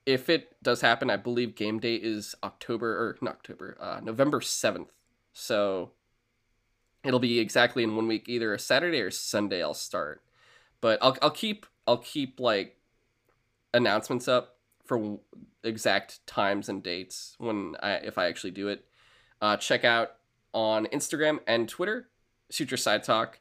if it does happen. I believe game day is October or not October, uh, November seventh. So it'll be exactly in one week, either a Saturday or Sunday. I'll start, but I'll, I'll keep I'll keep like announcements up for exact times and dates when I if I actually do it. Uh, check out. On Instagram and Twitter, Suture Side Talk.